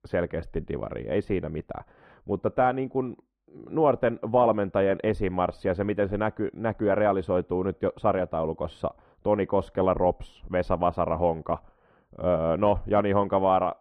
selkeästi divariin, ei siinä mitään. Mutta tämä niin kuin, nuorten valmentajien esimarssi ja se, miten se näkyy, ja realisoituu nyt jo sarjataulukossa. Toni Koskela, Rops, Vesa Vasara, Honka. no, Jani Honkavaara